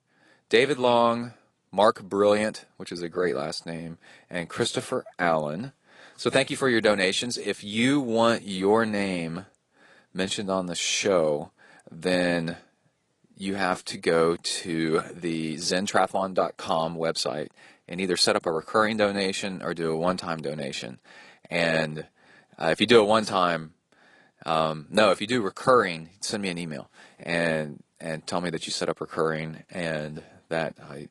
David Long, Mark Brilliant, which is a great last name, and Christopher Allen. So thank you for your donations. If you want your name. Mentioned on the show, then you have to go to the zentrathon.com website and either set up a recurring donation or do a one time donation. And uh, if you do a one time, um, no, if you do recurring, send me an email and, and tell me that you set up recurring and that I,